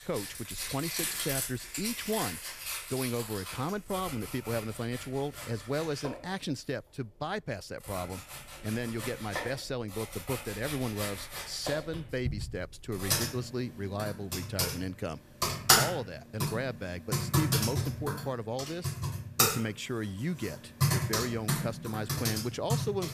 Coach, which is 26 chapters, each one going over a common problem that people have in the financial world as well as an action step to bypass that problem and then you'll get my best-selling book the book that everyone loves seven baby steps to a ridiculously reliable retirement income all of that in a grab bag but steve the most important part of all this is to make sure you get your very own customized plan which also will